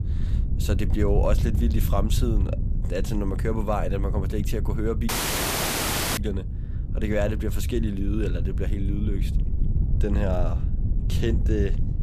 Så det bliver jo også lidt vildt i fremtiden, at sådan, når man kører på vej, at man kommer til ikke til at kunne høre bilerne. Og det kan være, at det bliver forskellige lyde, eller det bliver helt lydløst. Den her kendte